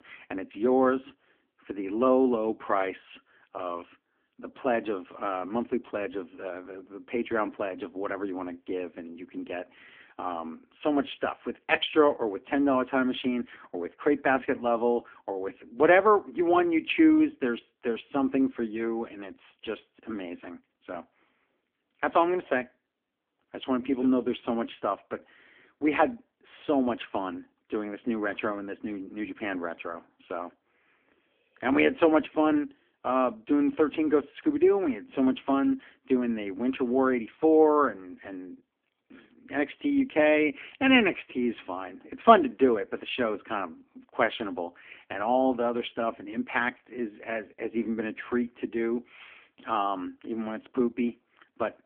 and it's yours for the low, low price of the pledge of uh, monthly pledge of the, the, the Patreon pledge of whatever you want to give, and you can get um, so much stuff with extra or with ten dollars time machine or with crepe basket level or with whatever you one you choose. There's there's something for you, and it's just amazing. So. That's all I'm going to say. I just wanted people to know there's so much stuff, but we had so much fun doing this new retro and this new New Japan retro. So, And we had so much fun uh, doing the 13 Ghosts of Scooby Doo. we had so much fun doing the Winter War 84 and and NXT UK. And NXT is fine. It's fun to do it, but the show is kind of questionable. And all the other stuff and impact is has, has even been a treat to do, um, even when it's poopy. But.